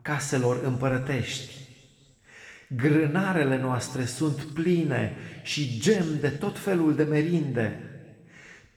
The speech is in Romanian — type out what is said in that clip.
caselor împărătești. Grânarele noastre sunt pline și gem de tot felul de merinde.